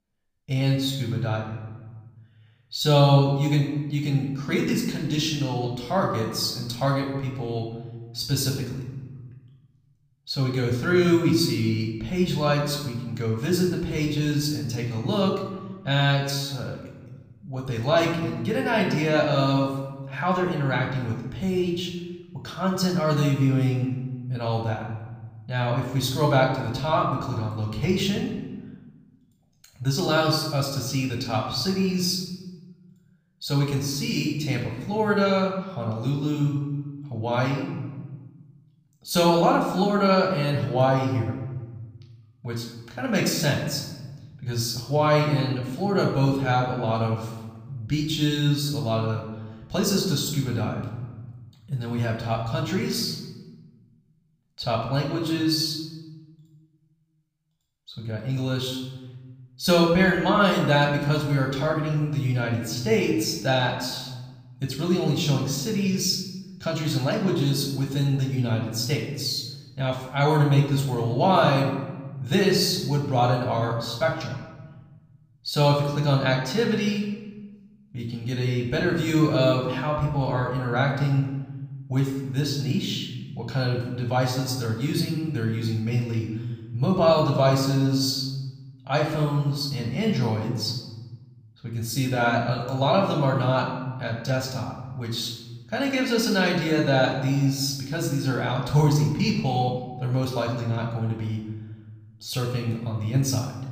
and scuba diving. So you can you can create these conditional targets and target people specifically. So we go through, we see page likes. We can go visit the pages and take a look at uh, what they like and get an idea of how they're interacting with the page. What content are they viewing and all that? Now, if we scroll back to the top, we click on location. This allows us to see the top cities. So we can see Tampa, Florida, Honolulu, Hawaii. So a lot of Florida and Hawaii here, which kind of makes sense because Hawaii and Florida both have a lot of beaches, a lot of places to scuba dive and then we have top countries top languages so we got english so bear in mind that because we are targeting the united states that it's really only showing cities countries and languages within the united states now if i were to make this worldwide this would broaden our spectrum so if you click on activity we can get a better view of how people are interacting with this niche, what kind of devices they're using. They're using mainly mobile devices, iPhones, and Androids. So we can see that a lot of them are not at desktop, which kind of gives us an idea that these, because these are outdoorsy people, they're most likely not going to be surfing on the inside